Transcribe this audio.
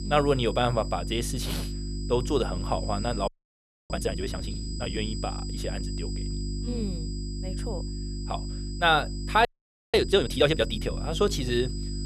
那如果你有办法把这些事情都做得很好的话，那老板自然也就会相信你，那也愿意把一些案子丢给你。嗯，没错。好，那他有就有提到一些比较 detail 啊。他说其实